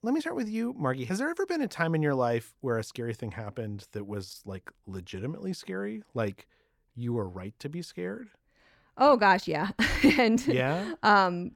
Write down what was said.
Let me start with you, Margie. Has there ever been a time in your life where a scary thing happened that was like legitimately scary, like? you were right to be scared oh gosh yeah and yeah um